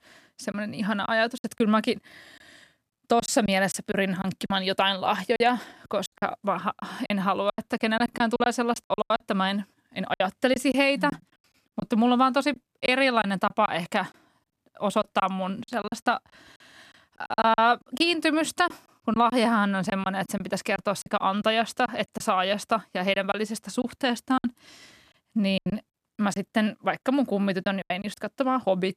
ihana ajatus, että kyllä mäkin... Tuossa mielessä pyrin hankkimaan jotain lahjoja, koska en halua, että kenellekään tulee sellaista oloa, että mä en, en ajattelisi heitä. Mm-hmm. Mutta mulla on vaan tosi erilainen tapa ehkä osoittaa mun sellaista ää, kiintymystä. Kun lahjahan on semmoinen, että sen pitäisi kertoa sekä antajasta että saajasta ja heidän välisestä suhteestaan, niin mä sitten vaikka mun kummitytöni niin vein just katsomaan